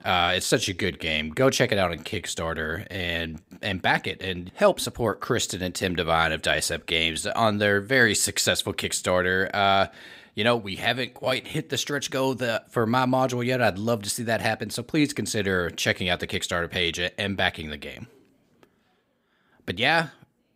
it's such a good game. Go check it out on Kickstarter and and back it and help support Kristen and Tim Devine of Dice Up Games on their very successful Kickstarter. Uh, you know we haven't quite hit the stretch goal the, for my module yet. I'd love to see that happen. So please consider checking out the Kickstarter page and backing the game. But yeah.